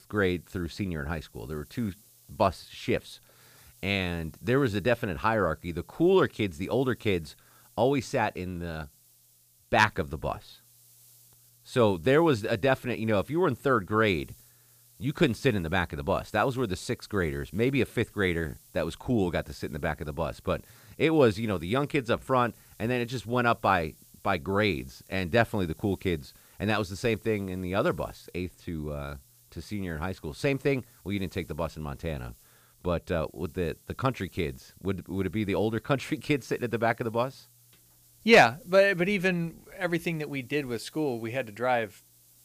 grade through senior in high school. There were two bus shifts and there was a definite hierarchy the cooler kids the older kids always sat in the back of the bus so there was a definite you know if you were in 3rd grade you couldn't sit in the back of the bus that was where the 6th graders maybe a 5th grader that was cool got to sit in the back of the bus but it was you know the young kids up front and then it just went up by by grades and definitely the cool kids and that was the same thing in the other bus 8th to uh to senior in high school. Same thing, well, you didn't take the bus in Montana. But uh, with the, the country kids, would would it be the older country kids sitting at the back of the bus? Yeah, but but even everything that we did with school, we had to drive